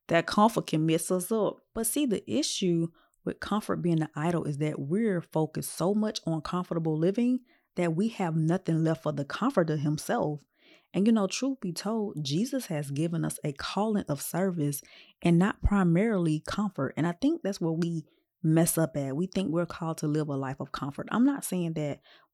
that comfort can mess us up. But see, the issue with comfort being the idol is that we're focused so much on comfortable living that we have nothing left for the comforter himself. And you know, truth be told, Jesus has given us a calling of service and not primarily comfort. And I think that's what we mess up at. We think we're called to live a life of comfort. I'm not saying that